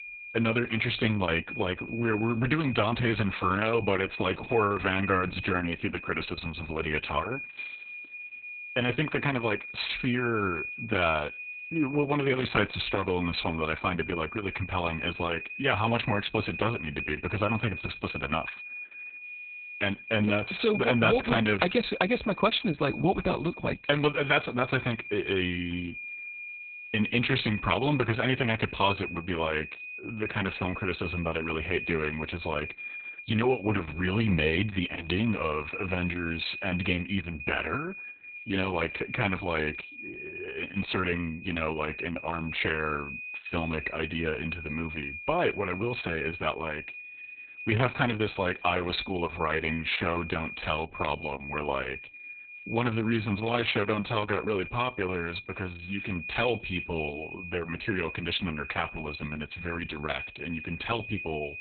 another interesting like like we're we're doing Dante's Inferno but it's like horror Vanguard's journey through the criticisms of Lydia Tarr and I think the kind of like sphere that well, one of the other sites of struggle in this film that I find to be like really compelling is like yeah how much more explicit does it need to be because I don't think it's explicit enough and and yeah, that's so wh- and that's what would, kind of i guess i guess my question is like what would that look like and that's that's i think a, a an interesting problem because anything i could posit would be like the kind of film criticism that i really hate doing which is like you know what would have really made the ending of avengers endgame even better you know like kind of like inserting you know like an armchair filmic idea into the movie but what i will say is that like we have kind of this like Iowa School of Writing show don't tell problem where, like, one of the reasons why show don't tell got really popular is because you can tell people their material condition under capitalism and it's very direct and you can tell people,